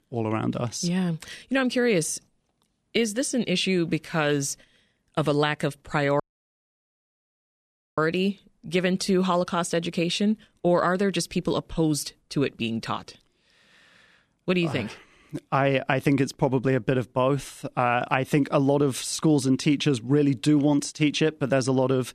all around us yeah you know i'm curious is this an issue because of a lack of priority given to holocaust education or are there just people opposed to it being taught what do you uh, think i i think it's probably a bit of both uh, i think a lot of schools and teachers really do want to teach it but there's a lot of